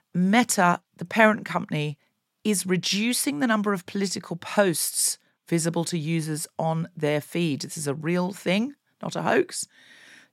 Meta, the parent company, is reducing the number of political posts visible to users on their feed. This is a real thing, not a hoax.